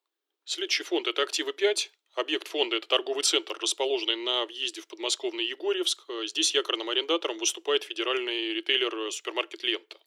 Следующий фонд – это «Активы-5». Объект фонда – это торговый центр, расположенный на въезде в подмосковный Егорьевск. Здесь якорным арендатором выступает федеральный ритейлер супермаркет «Лента».